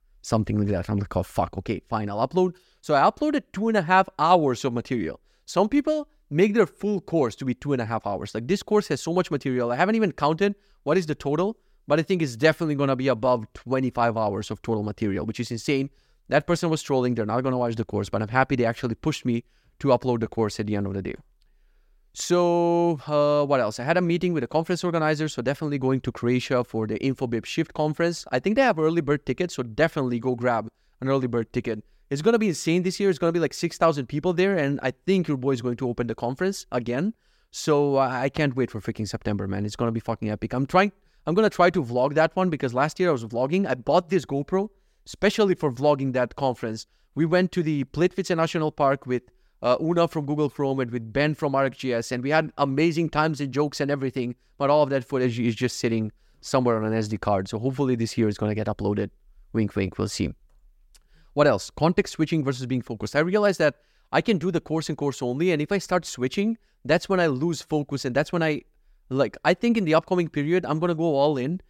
something like that. I'm like, oh fuck, okay, fine, I'll upload. So I uploaded two and a half hours of material. Some people make their full course to be two and a half hours. Like this course has so much material. I haven't even counted what is the total, but I think it's definitely gonna be above 25 hours of total material, which is insane. That person was trolling. They're not going to watch the course, but I'm happy they actually pushed me to upload the course at the end of the day. So uh, what else? I had a meeting with a conference organizer. So definitely going to Croatia for the InfoBib Shift Conference. I think they have early bird tickets. So definitely go grab an early bird ticket. It's going to be insane this year. It's going to be like 6,000 people there. And I think your boy is going to open the conference again. So uh, I can't wait for freaking September, man. It's going to be fucking epic. I'm trying, I'm going to try to vlog that one because last year I was vlogging. I bought this GoPro. Especially for vlogging that conference. We went to the Plitvice National Park with uh, Una from Google Chrome and with Ben from RxJS, and we had amazing times and jokes and everything. But all of that footage is just sitting somewhere on an SD card. So hopefully, this year is going to get uploaded. Wink, wink. We'll see. What else? Context switching versus being focused. I realized that I can do the course and course only. And if I start switching, that's when I lose focus. And that's when I, like, I think in the upcoming period, I'm going to go all in.